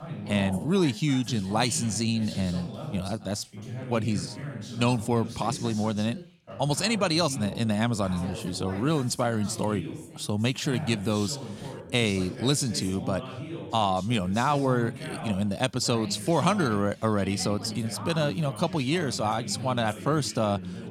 and really huge in licensing, and you know that's what he's known for, possibly more than it, almost anybody else in the in the Amazon industry. So real inspiring story. So make sure to give those a listen to, but um you know now we're you know in the episodes 400 already so it's it's been a you know a couple of years so i just want to at first uh